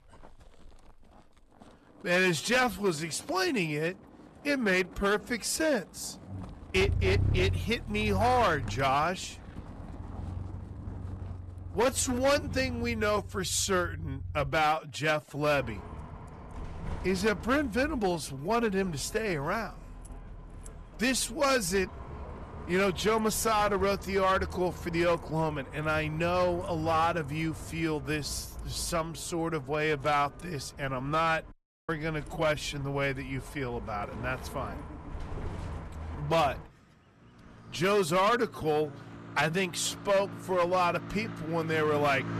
And as Jeff was explaining it, it made perfect sense. It, it, it hit me hard, Josh. What's one thing we know for certain about Jeff Levy is that Brent Venables wanted him to stay around. This wasn't, you know, Joe Masada wrote the article for the Oklahoma, and I know a lot of you feel this some sort of way about this, and I'm not ever going to question the way that you feel about it, and that's fine. But Joe's article, I think, spoke for a lot of people when they were like,